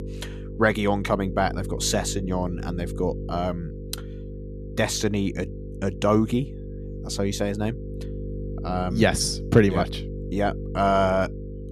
on coming back. They've got Cessignon, and they've got, um, Destiny Ad- Adogi. That's how you say his name. Um, yes, pretty yeah. much. Yeah. Uh,